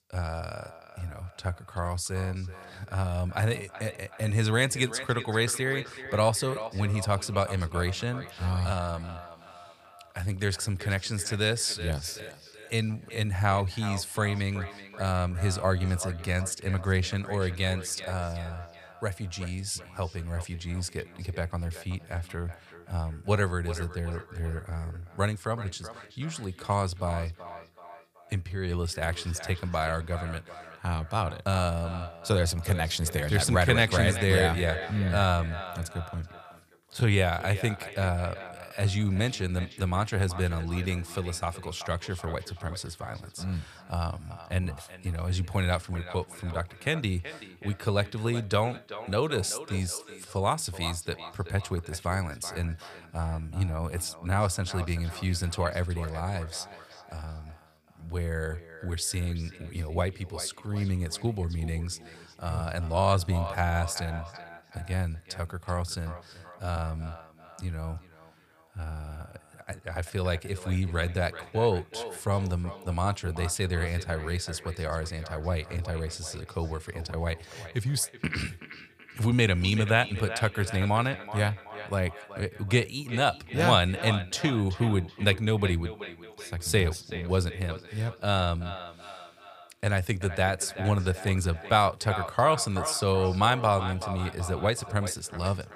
uh, you know Tucker Carlson, um, I th- and his rants against critical race theory. But also when he talks about immigration, uh, um, I think there's some connections to this. Yes, in in how he's framing um, his arguments against immigration or against uh, refugees, helping refugees get get back on their feet after um, whatever it is that they're they're um, running from, which is usually caused by imperialist actions taken by our government how about it um so there are some connections there there's that some rhetoric, connections right? there yeah, yeah. Mm. um that's a good point so yeah i think uh as you mentioned the, the mantra has been a leading philosophical structure for white supremacist violence mm. um and Gross. you know as you pointed out from your quote from dr Kendi, we collectively don't notice these philosophies that perpetuate this violence and um you know it's now essentially being infused into our everyday lives um where we're seeing you know white people screaming at school board meetings uh, and laws being passed and again Tucker Carlson um, you know uh, I, I feel like if we read that quote from the, the mantra they say they're anti-racist what they are is anti-white anti-racist is a co-word for anti-white if you if we made a meme of that and put Tucker's name on it yeah like it would get eaten up yeah. one and two who would like nobody would Second Say case. it wasn't him. Yeah. Um. And I think that that's one of the things about Tucker Carlson that's so mind-boggling to me is that white supremacists love him.